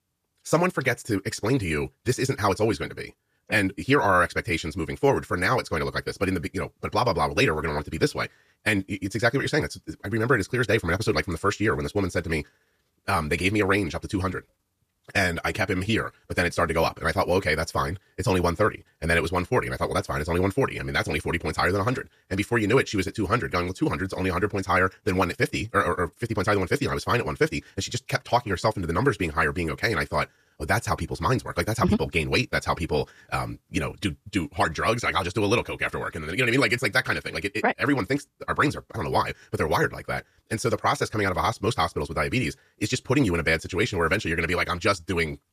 someone forgets to explain to you this isn't how it's always going to be. Right. And here are our expectations moving forward. For now, it's going to look like this. But in the you know, but blah blah blah. Later, we're going to want it to be this way. And it's exactly what you're saying. It's, I remember it as clear as day from an episode like from the first year when this woman said to me, um, They gave me a range up to 200. And I kept him here, but then it started to go up. And I thought, Well, okay, that's fine. It's only 130. And then it was 140. And I thought, Well, that's fine. It's only 140. I mean, that's only 40 points higher than 100. And before you knew it, she was at 200, going, well, 200's only 100 points higher than 150 or, or, or 50 points higher than 150. And I was fine at 150. And she just kept talking herself into the numbers being higher, being okay. And I thought, oh, that's how people's minds work. Like, that's how mm-hmm. people gain weight. That's how people, um, you know, do do hard drugs. Like, I'll just do a little Coke after work. And then, you know what I mean? Like, it's like that kind of thing. Like, it. it right. everyone thinks. Our brains are—I don't know why—but they're wired like that, and so the process coming out of a hosp- most hospitals with diabetes is just putting you in a bad situation where eventually you're going to be like, "I'm just doing